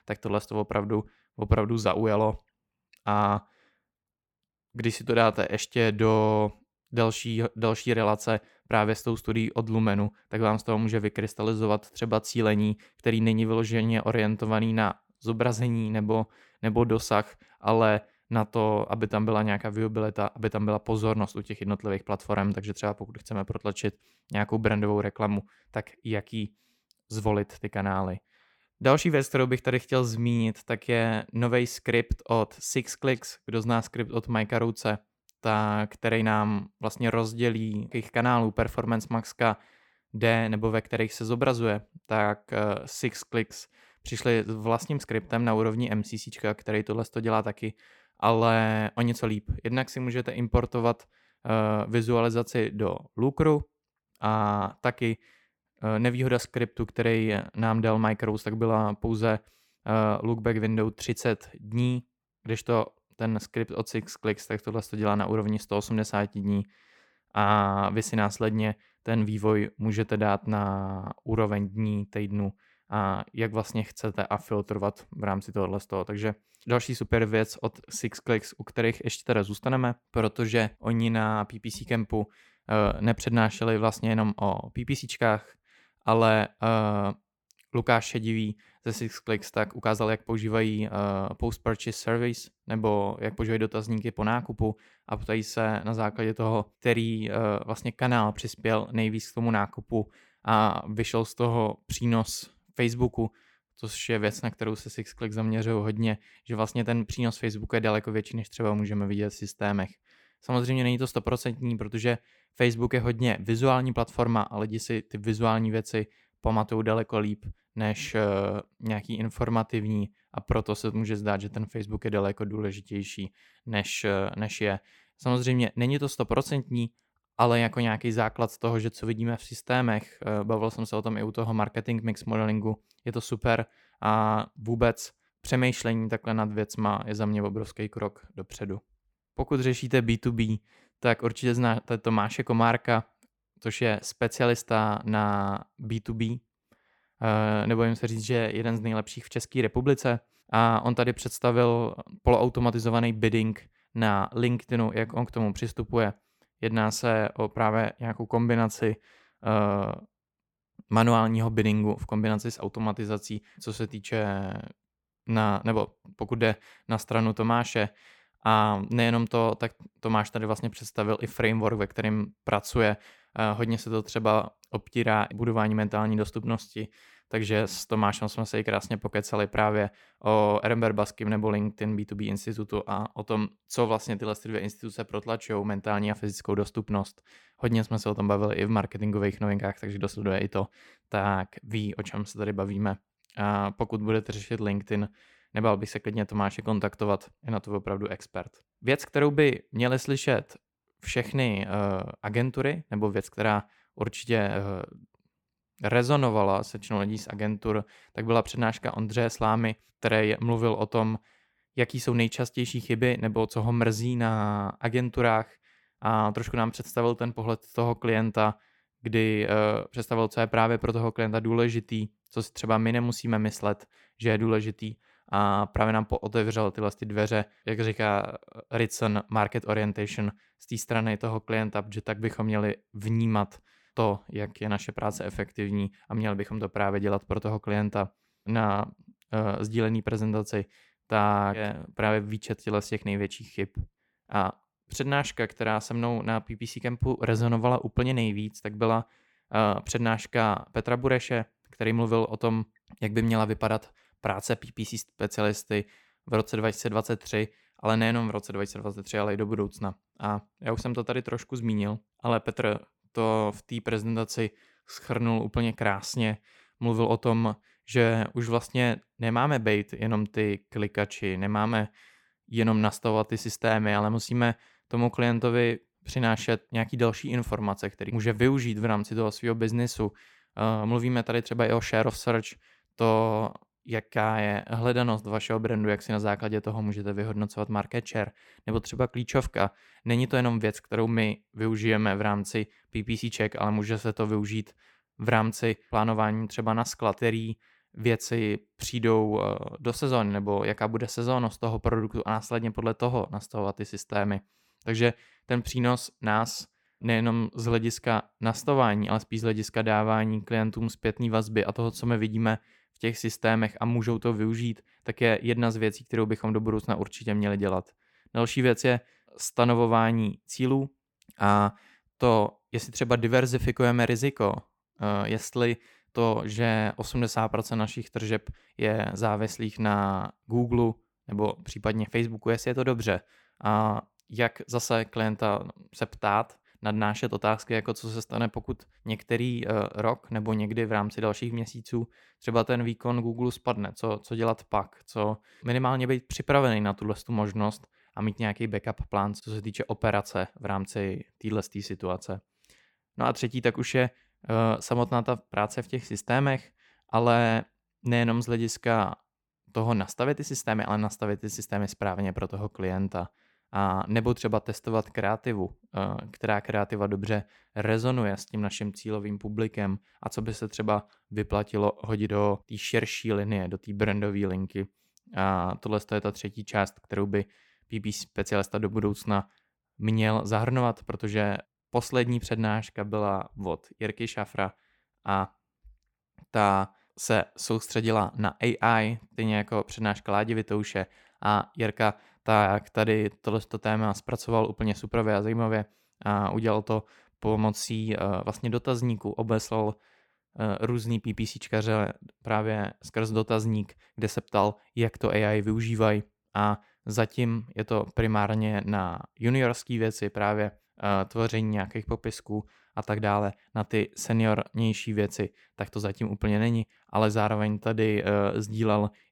tak tohle to opravdu, opravdu zaujalo. A když si to dáte ještě do další, další relace, právě s tou studií od Lumenu, tak vám z toho může vykrystalizovat třeba cílení, který není vyloženě orientovaný na zobrazení nebo, nebo dosah, ale na to, aby tam byla nějaká viewbilita, aby tam byla pozornost u těch jednotlivých platform, takže třeba pokud chceme protlačit nějakou brandovou reklamu, tak jaký zvolit ty kanály. Další věc, kterou bych tady chtěl zmínit, tak je nový skript od SixClicks, kdo zná skript od Majka Ruce, Ta, který nám vlastně rozdělí kanálů Performance Maxka D, nebo ve kterých se zobrazuje, tak SixClicks přišli s vlastním skriptem na úrovni MCC, který tohle to dělá taky, ale o něco líp. Jednak si můžete importovat vizualizaci do Lookru a taky nevýhoda skriptu, který nám dal Microsoft, tak byla pouze lookback window 30 dní, když to ten skript od 6 tak tohle to dělá na úrovni 180 dní a vy si následně ten vývoj můžete dát na úroveň dní, týdnu, a jak vlastně chcete a v rámci tohohle z toho. Takže další super věc od SixClicks, u kterých ještě teda zůstaneme, protože oni na PPC Campu uh, nepřednášeli vlastně jenom o PPCčkách, ale uh, Lukáš Šedivý ze SixClicks tak ukázal, jak používají uh, Post Purchase Service nebo jak používají dotazníky po nákupu a ptají se na základě toho, který uh, vlastně kanál přispěl nejvíc k tomu nákupu a vyšel z toho přínos Facebooku, což je věc, na kterou se SixClick zaměřují hodně, že vlastně ten přínos Facebooku je daleko větší, než třeba můžeme vidět v systémech. Samozřejmě není to stoprocentní, protože Facebook je hodně vizuální platforma a lidi si ty vizuální věci pamatují daleko líp, než nějaký informativní a proto se může zdát, že ten Facebook je daleko důležitější, než je. Samozřejmě není to stoprocentní, ale jako nějaký základ z toho, že co vidíme v systémech, bavil jsem se o tom i u toho marketing mix modelingu, je to super. A vůbec přemýšlení takhle nad věcma je za mě obrovský krok dopředu. Pokud řešíte B2B, tak určitě znáte Tomáše Komárka, což je specialista na B2B. Nebojím se říct, že je jeden z nejlepších v České republice. A on tady představil poloautomatizovaný bidding na LinkedInu, jak on k tomu přistupuje. Jedná se o právě nějakou kombinaci uh, manuálního biddingu v kombinaci s automatizací, co se týče na, nebo pokud jde na stranu Tomáše. A nejenom to, tak Tomáš tady vlastně představil i framework, ve kterém pracuje. Uh, hodně se to třeba obtírá i budování mentální dostupnosti. Takže s Tomášem jsme se i krásně pokecali právě o Rember Baskim nebo LinkedIn B2B institutu a o tom, co vlastně tyhle dvě instituce protlačují, mentální a fyzickou dostupnost. Hodně jsme se o tom bavili i v marketingových novinkách, takže kdo i to, tak ví, o čem se tady bavíme. A pokud budete řešit LinkedIn, nebal bych se klidně Tomáše kontaktovat, je na to opravdu expert. Věc, kterou by měly slyšet všechny uh, agentury, nebo věc, která určitě uh, rezonovala, sečnou lidí z agentur, tak byla přednáška Ondře Slámy, který mluvil o tom, jaký jsou nejčastější chyby, nebo co ho mrzí na agenturách a trošku nám představil ten pohled toho klienta, kdy představil, co je právě pro toho klienta důležitý, co si třeba my nemusíme myslet, že je důležitý a právě nám pootevřel ty dveře, jak říká Ritson Market Orientation z té strany toho klienta, že tak bychom měli vnímat to, jak je naše práce efektivní a měli bychom to právě dělat pro toho klienta na uh, sdílený prezentaci, tak právě výčet těle z těch největších chyb. A přednáška, která se mnou na PPC Campu rezonovala úplně nejvíc, tak byla uh, přednáška Petra Bureše, který mluvil o tom, jak by měla vypadat práce PPC specialisty v roce 2023, ale nejenom v roce 2023, ale i do budoucna. A já už jsem to tady trošku zmínil, ale Petr, to v té prezentaci schrnul úplně krásně. Mluvil o tom, že už vlastně nemáme bait, jenom ty klikači, nemáme jenom nastavovat ty systémy, ale musíme tomu klientovi přinášet nějaký další informace, který může využít v rámci toho svého biznesu. Mluvíme tady třeba i o share of search, to jaká je hledanost vašeho brandu, jak si na základě toho můžete vyhodnocovat market share, nebo třeba klíčovka. Není to jenom věc, kterou my využijeme v rámci PPC check, ale může se to využít v rámci plánování třeba na sklad, který věci přijdou do sezóny, nebo jaká bude sezóna toho produktu a následně podle toho nastavovat ty systémy. Takže ten přínos nás nejenom z hlediska nastování, ale spíš z hlediska dávání klientům zpětné vazby a toho, co my vidíme, v těch systémech a můžou to využít, tak je jedna z věcí, kterou bychom do budoucna určitě měli dělat. Další věc je stanovování cílů a to, jestli třeba diverzifikujeme riziko, jestli to, že 80% našich tržeb je závislých na Googleu nebo případně Facebooku, jestli je to dobře a jak zase klienta se ptát. Nadnášet otázky, jako co se stane, pokud některý e, rok nebo někdy v rámci dalších měsíců třeba ten výkon Google spadne, co, co dělat pak, co minimálně být připravený na tuhle možnost a mít nějaký backup plán, co se týče operace v rámci téhle situace. No a třetí, tak už je e, samotná ta práce v těch systémech, ale nejenom z hlediska toho nastavit ty systémy, ale nastavit ty systémy správně pro toho klienta a nebo třeba testovat kreativu, která kreativa dobře rezonuje s tím naším cílovým publikem a co by se třeba vyplatilo hodit do té širší linie, do té brandové linky. A tohle je ta třetí část, kterou by PP specialista do budoucna měl zahrnovat, protože poslední přednáška byla od Jirky Šafra a ta se soustředila na AI, stejně jako přednáška Ládi Vytouše a Jirka tak tady tohle téma zpracoval úplně super a zajímavě a udělal to pomocí vlastně dotazníku, obeslal různý PPCčkaře právě skrz dotazník, kde se ptal, jak to AI využívají a zatím je to primárně na juniorské věci právě tvoření nějakých popisků a tak dále, na ty seniornější věci, tak to zatím úplně není, ale zároveň tady sdílel